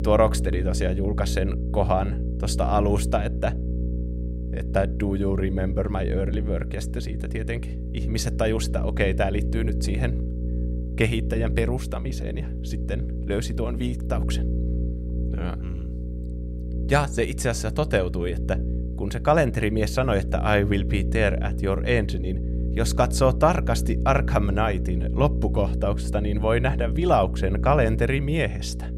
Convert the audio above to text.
tuo Rocksteady tosiaan julkaisi sen kohan tuosta alusta, että, että do you remember my early work? Ja sitten siitä tietenkin ihmiset tajusivat, että okei, okay, liittyy nyt siihen kehittäjän perustamiseen, ja sitten löysi tuon viittauksen. Yeah. Mm. Ja se itse asiassa toteutui, että kun se kalenterimies sanoi, että I will be there at your end, niin jos katsoo tarkasti Arkham Knightin loppukohtauksesta, niin voi nähdä vilauksen kalenterimiehestä.